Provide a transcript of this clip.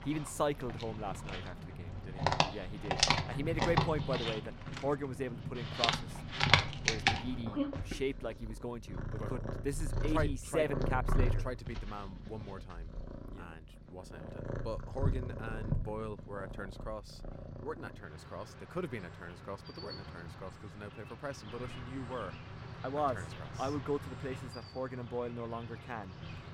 He even cycled home last night after the game. Did he? Yeah, he did. Uh, he made a great point, by the way, that Horgan was able to put in crosses, whereas McGeady shaped like he was going to, but, but couldn't. This is 87 tried, tried, caps later. tried to beat the man one more time. Yeah. And wasn't able to. But Horgan and Boyle were at Turner's Cross. They weren't at Turner's Cross. They could have been a Turner's Cross. But they weren't at Turner's Cross. Because they now play for Preston. But Ushi you were... I was, I, I will go to the places that Horgan and Boyle no longer can.